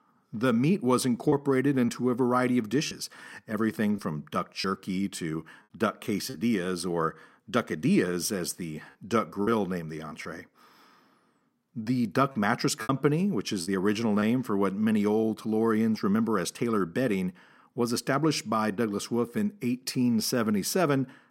the meat was incorporated into a variety of dishes, everything from duck jerky to duck quesadillas, or duckadillas, as the duck grill named the entree. the duck mattress company, which is the original name for what many old tellurians remember as taylor bedding, was established by douglas wolfe in 1877